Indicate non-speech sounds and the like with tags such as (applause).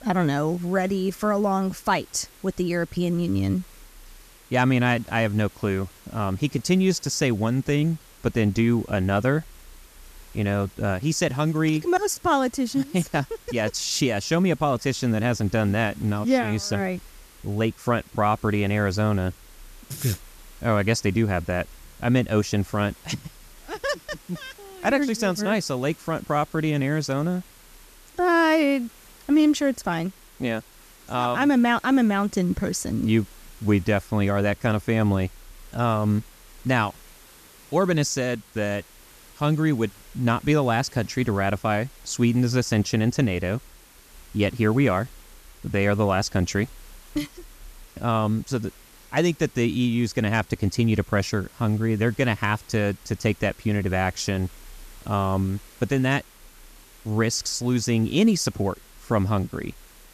I don't know, ready for a long fight with the European Union? Yeah, I mean, I I have no clue. Um, he continues to say one thing, but then do another. You know, uh, he said hungry. Like most politicians. (laughs) yeah, yeah, show me a politician that hasn't done that, and I'll yeah, show you some right. lakefront property in Arizona. (laughs) oh, I guess they do have that. I meant ocean front. (laughs) that actually sounds nice. A lakefront property in Arizona. I I mean I'm sure it's fine. Yeah. Um, so I'm a mount, I'm a mountain person. You we definitely are that kind of family. Um, now, Orban has said that Hungary would not be the last country to ratify Sweden's ascension into NATO. Yet here we are. They are the last country. Um, so the I think that the EU is going to have to continue to pressure Hungary. They're going to have to to take that punitive action, um, but then that risks losing any support from Hungary,